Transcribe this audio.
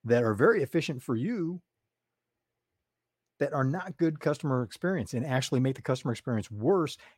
that are very efficient for you, that are not good customer experience and actually make the customer experience worse.